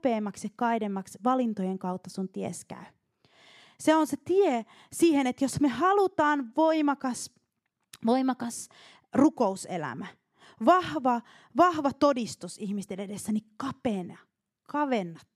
ja kaidemmaksi valintojen kautta sun ties käy. Se on se tie siihen, että jos me halutaan voimakas, voimakas rukouselämä, vahva, vahva todistus ihmisten edessä, niin kapena, kavenna